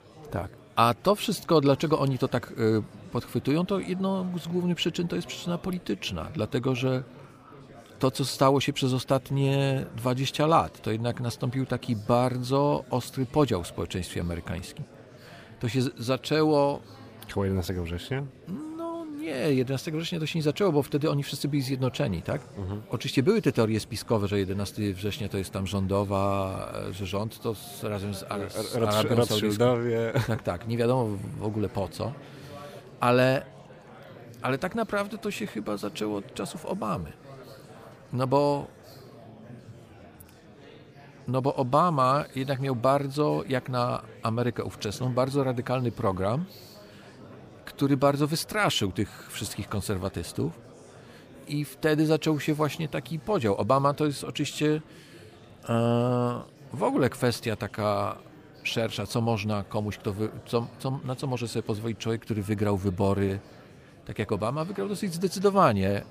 Tak. A to wszystko, dlaczego oni to tak podchwytują, to jedną z głównych przyczyn to jest przyczyna polityczna. Dlatego, że to, co stało się przez ostatnie 20 lat, to jednak nastąpił taki bardzo ostry podział w społeczeństwie amerykańskim. To się zaczęło. 11 września? No nie, 11 września to się nie zaczęło, bo wtedy oni wszyscy byli zjednoczeni, tak? Uh-huh. Oczywiście były te teorie spiskowe, że 11 września to jest tam rządowa, że rząd to z, razem z, R- z, z R- Aradem Saudyckim. Tak, tak. Nie wiadomo w ogóle po co. Uh-huh. Ale, ale tak naprawdę to się chyba zaczęło od czasów Obamy. No bo... No bo Obama jednak miał bardzo, jak na Amerykę ówczesną, bardzo radykalny program, który bardzo wystraszył tych wszystkich konserwatystów i wtedy zaczął się właśnie taki podział. Obama to jest oczywiście e, w ogóle kwestia taka szersza, co można komuś, kto wy, co, co, na co może sobie pozwolić człowiek, który wygrał wybory, tak jak Obama, wygrał dosyć zdecydowanie,